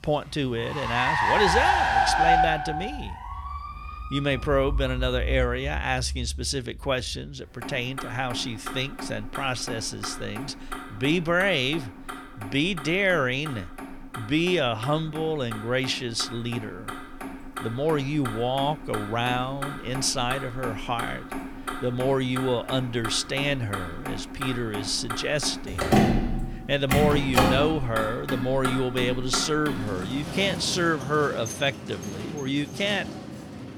point to it and ask what is that explain that to me you may probe in another area, asking specific questions that pertain to how she thinks and processes things. Be brave. Be daring. Be a humble and gracious leader. The more you walk around inside of her heart, the more you will understand her, as Peter is suggesting. And the more you know her, the more you will be able to serve her. You can't serve her effectively, or you can't.